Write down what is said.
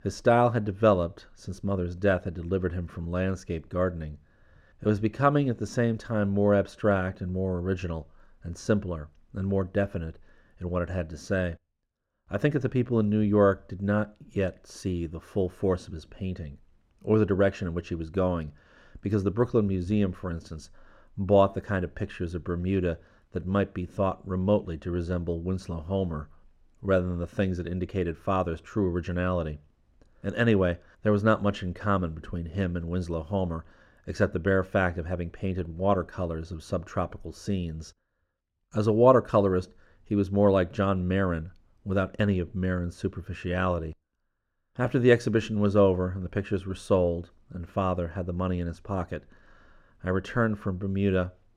His style had developed since mother's death had delivered him from landscape gardening. It was becoming at the same time more abstract and more original and simpler and more definite in what it had to say. I think that the people in New York did not yet see the full force of his painting or the direction in which he was going, because the Brooklyn Museum, for instance, bought the kind of pictures of Bermuda that might be thought remotely to resemble Winslow Homer rather than the things that indicated father's true originality. And anyway, there was not much in common between him and Winslow Homer, except the bare fact of having painted watercolors of subtropical scenes. As a watercolorist, he was more like John Marin, without any of Marin's superficiality. After the exhibition was over and the pictures were sold, and Father had the money in his pocket, I returned from Bermuda